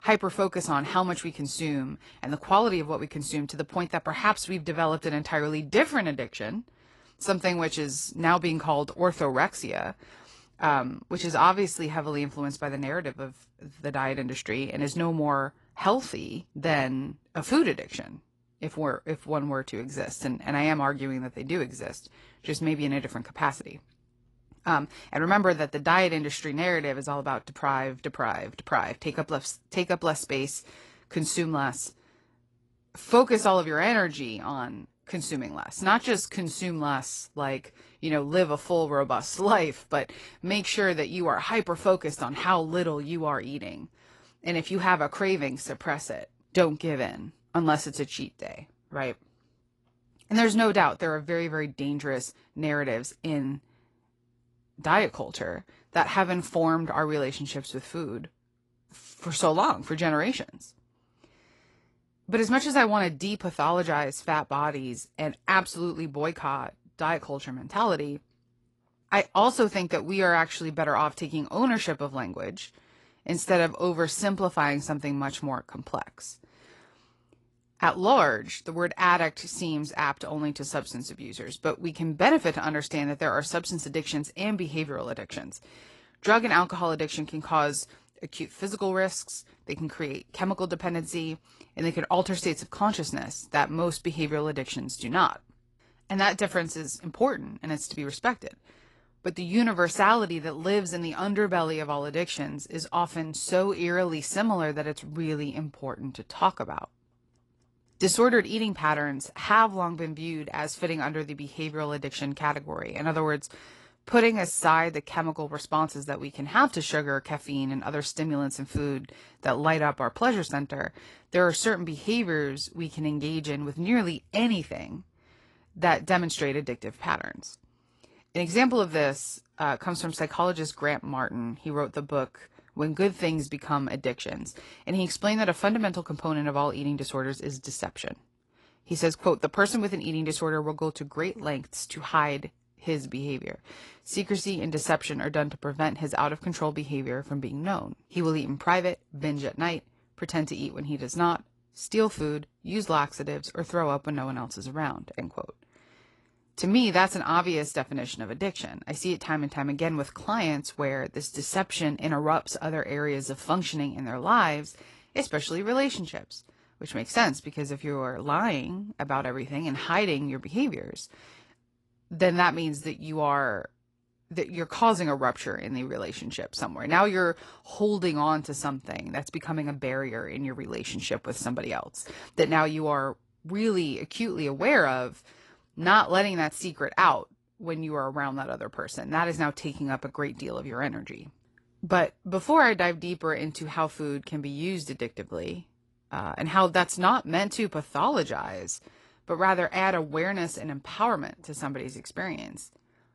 hyper focus on how much we consume and the quality of what we consume to the point that perhaps we've developed an entirely different addiction, something which is now being called orthorexia. Um, which is obviously heavily influenced by the narrative of the diet industry, and is no more healthy than a food addiction, if we're, if one were to exist. And, and I am arguing that they do exist, just maybe in a different capacity. Um, and remember that the diet industry narrative is all about deprive, deprive, deprive. Take up less, take up less space. Consume less. Focus all of your energy on. Consuming less, not just consume less, like, you know, live a full, robust life, but make sure that you are hyper focused on how little you are eating. And if you have a craving, suppress it. Don't give in unless it's a cheat day, right? And there's no doubt there are very, very dangerous narratives in diet culture that have informed our relationships with food for so long, for generations. But as much as I want to depathologize fat bodies and absolutely boycott diet culture mentality, I also think that we are actually better off taking ownership of language instead of oversimplifying something much more complex. At large, the word addict seems apt only to substance abusers, but we can benefit to understand that there are substance addictions and behavioral addictions. Drug and alcohol addiction can cause. Acute physical risks, they can create chemical dependency, and they can alter states of consciousness that most behavioral addictions do not. And that difference is important and it's to be respected. But the universality that lives in the underbelly of all addictions is often so eerily similar that it's really important to talk about. Disordered eating patterns have long been viewed as fitting under the behavioral addiction category. In other words, putting aside the chemical responses that we can have to sugar caffeine and other stimulants in food that light up our pleasure center there are certain behaviors we can engage in with nearly anything that demonstrate addictive patterns an example of this uh, comes from psychologist grant martin he wrote the book when good things become addictions and he explained that a fundamental component of all eating disorders is deception he says quote the person with an eating disorder will go to great lengths to hide his behavior. Secrecy and deception are done to prevent his out-of-control behavior from being known. He will eat in private, binge at night, pretend to eat when he does not, steal food, use laxatives, or throw up when no one else is around. End quote. To me, that's an obvious definition of addiction. I see it time and time again with clients where this deception interrupts other areas of functioning in their lives, especially relationships, which makes sense because if you're lying about everything and hiding your behaviors, then that means that you are that you're causing a rupture in the relationship somewhere now you're holding on to something that's becoming a barrier in your relationship with somebody else that now you are really acutely aware of not letting that secret out when you are around that other person that is now taking up a great deal of your energy but before i dive deeper into how food can be used addictively uh, and how that's not meant to pathologize but rather, add awareness and empowerment to somebody's experience.